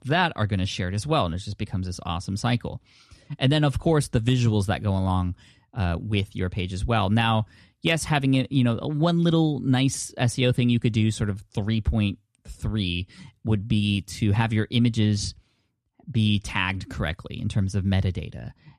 of that are going to share it as well. And it just becomes this awesome cycle. And then, of course, the visuals that go along uh, with your page as well. Now, yes, having it, you know, one little nice SEO thing you could do, sort of 3.3, would be to have your images be tagged correctly in terms of metadata